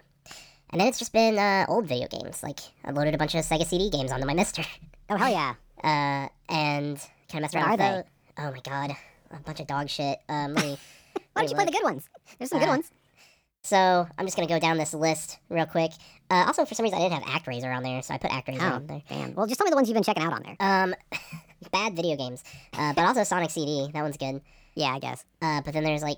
and then it's just been uh, old video games. Like I loaded a bunch of Sega CD games onto my Mister. oh hell yeah! Uh, and kind of messed what around. What are with they? The- oh my god, a bunch of dog shit. Um. Let me- Why don't you Look. play the good ones? There's some uh, good ones. So I'm just gonna go down this list real quick. Uh, also, for some reason, I didn't have Act Razor on there, so I put Act Razor oh, on there. Damn. Well, just tell me the ones you've been checking out on there. Um, bad video games, uh, but also Sonic CD. That one's good. Yeah, I guess. Uh, but then there's